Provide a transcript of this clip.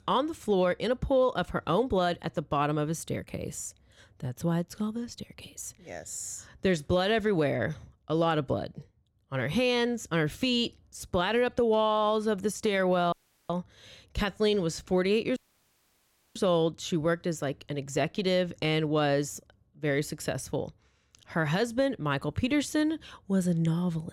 on the floor in a pool of her own blood at the bottom of a staircase. That's why it's called the staircase. Yes. There's blood everywhere, a lot of blood. On her hands, on her feet, splattered up the walls of the stairwell. Kathleen was 48 years old. She worked as like an executive and was very successful her husband michael peterson was a